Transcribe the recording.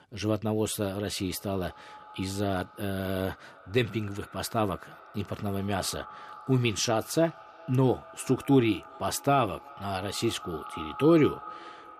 животноводство России стало из-за э, демпинговых поставок импортного мяса уменьшаться, но в структуре поставок на российскую территорию